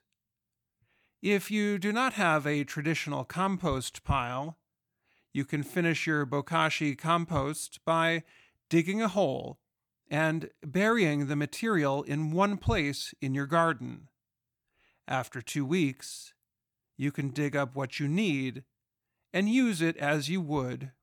If you do not have a traditional compost pile, you can finish your bokashi compost by digging a hole. And burying the material in one place in your garden. After two weeks, you can dig up what you need and use it as you would